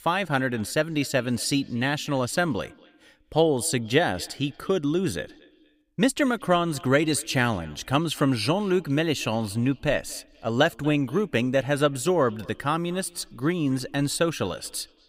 577 seat National Assembly. Polls suggest he could lose it. Mr. Macron's greatest challenge comes from Jean Luc Mélenchon's Nupes, a left wing grouping that has absorbed the communists, greens, and socialists.